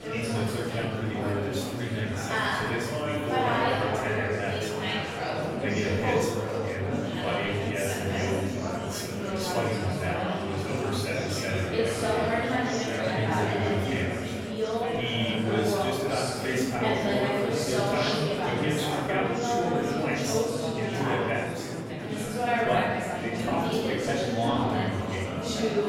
in the third time through the order is 397. So basically four out of every 10 at-bats, they get a hit. And by the OPS and the uh, some, the slugging with that was over 770, I believe. That means yeah. that they're doing damage. He yeah. was just about to face Kyle Schwarber for the third time, but he had struck out Schwarber twice in two at-bats. But they talked to Kevin Long during the game.